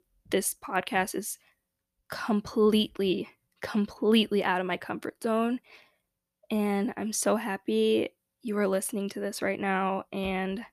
this podcast is completely, completely out of my comfort zone. And I'm so happy. You are listening to this right now, and